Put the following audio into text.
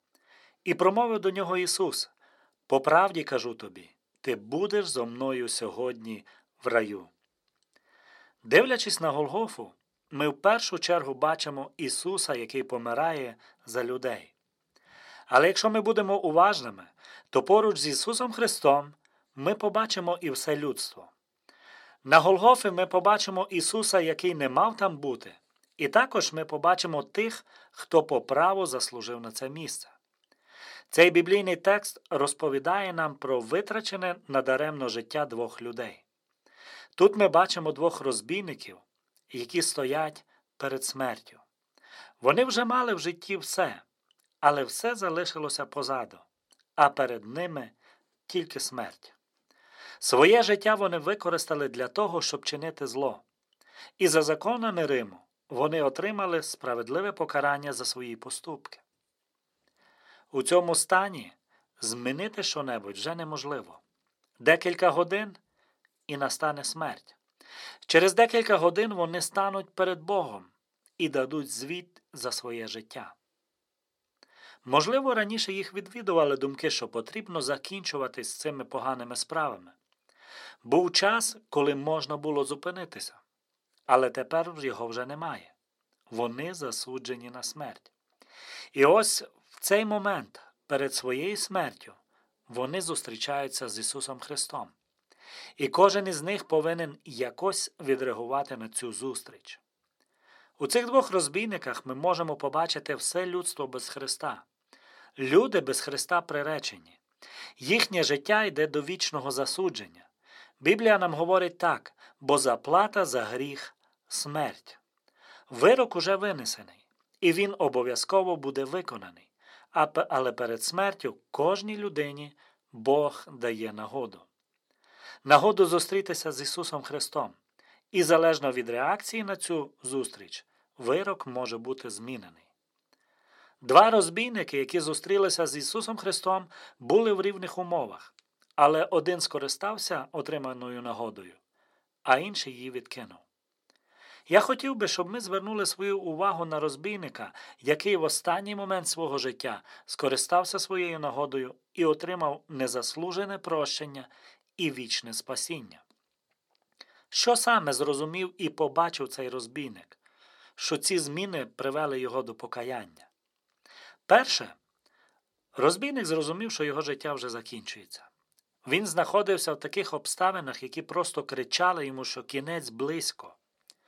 і промовив до нього Ісус: «Поправді кажу тобі, ти будеш зо мною сьогодні в раю. Дивлячись на Голгофу, ми в першу чергу бачимо Ісуса, який помирає за людей. Але якщо ми будемо уважними, то поруч з Ісусом Христом ми побачимо і все людство. На Голгофі ми побачимо Ісуса, який не мав там бути, і також ми побачимо тих, хто по праву заслужив на це місце. Цей біблійний текст розповідає нам про витрачене надаремно життя двох людей. Тут ми бачимо двох розбійників, які стоять перед смертю. Вони вже мали в житті все, але все залишилося позаду, а перед ними тільки смерть. Своє життя вони використали для того, щоб чинити зло. І за законами Риму вони отримали справедливе покарання за свої поступки. У цьому стані змінити що небудь вже неможливо. Декілька годин. І настане смерть. Через декілька годин вони стануть перед Богом і дадуть звіт за своє життя. Можливо, раніше їх відвідували думки, що потрібно закінчуватись цими поганими справами. Був час, коли можна було зупинитися, але тепер його вже немає. Вони засуджені на смерть. І ось в цей момент перед своєю смертю вони зустрічаються з Ісусом Христом. І кожен із них повинен якось відреагувати на цю зустріч. У цих двох розбійниках ми можемо побачити все людство без Христа, люди без Христа приречені, їхнє життя йде до вічного засудження. Біблія нам говорить так, бо заплата за гріх, смерть. Вирок уже винесений, і він обов'язково буде виконаний, але перед смертю кожній людині Бог дає нагоду. Нагоду зустрітися з Ісусом Христом, і залежно від реакції на цю зустріч, вирок може бути змінений. Два розбійники, які зустрілися з Ісусом Христом, були в рівних умовах, але один скористався отриманою нагодою, а інший її відкинув. Я хотів би, щоб ми звернули свою увагу на розбійника, який в останній момент свого життя скористався своєю нагодою і отримав незаслужене прощення. І вічне спасіння, що саме зрозумів і побачив цей розбійник, що ці зміни привели його до покаяння? Перше, розбійник зрозумів, що його життя вже закінчується. Він знаходився в таких обставинах, які просто кричали йому, що кінець близько.